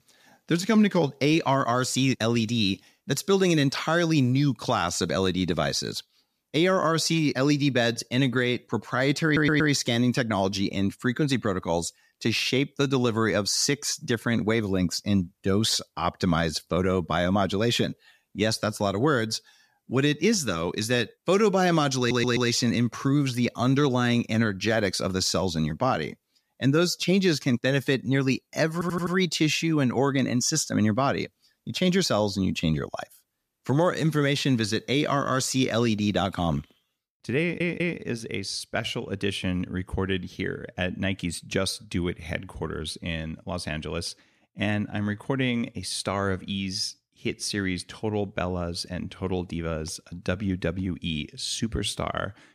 There's a company called ARRC LED that's building an entirely new class of LED devices. ARRC LED beds integrate proprietary scanning technology and frequency protocols to shape the delivery of six different wavelengths in dose optimized photobiomodulation. Yes, that's a lot of words. What it is, though, is that photobiomodulation improves the underlying energetics of the cells in your body. And those changes can benefit nearly every tissue and organ and system in your body. You change your cells and you change your life. For more information, visit ARRCled.com. Today is a special edition recorded here at Nike's Just Do It Headquarters in Los Angeles. And I'm recording a Star of E's hit series, Total Bellas and Total Divas, a WWE superstar